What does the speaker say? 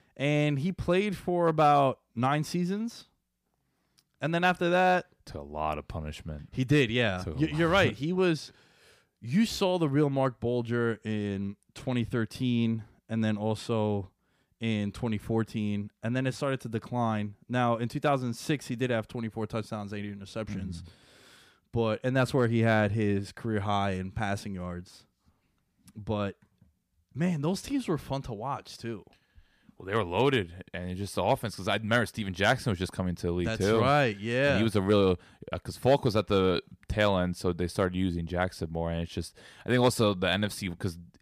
And he played for about nine seasons. And then after that, to a lot of punishment. He did, yeah. So. Y- you're right. He was, you saw the real Mark Bolger in 2013 and then also in 2014, and then it started to decline. Now, in 2006, he did have 24 touchdowns, 80 interceptions, mm-hmm. but, and that's where he had his career high in passing yards. But man, those teams were fun to watch too. Well, they were loaded, and it's just the offense. Because I remember Steven Jackson was just coming to the league, That's too. That's right, yeah. And he was a real uh, – because Falk was at the tail end, so they started using Jackson more. And it's just – I think also the NFC,